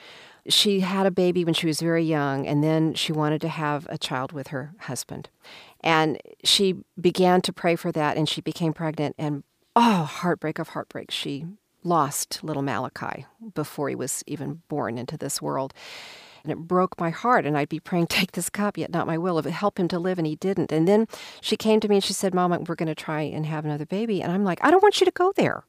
she had a baby when she was very young, and then she wanted to have a child with her husband, and she began to pray for that, and she became pregnant, and oh, heartbreak of heartbreak, she lost little Malachi before he was even born into this world and it broke my heart and i'd be praying take this cup yet not my will if it helped him to live and he didn't and then she came to me and she said mom we're going to try and have another baby and i'm like i don't want you to go there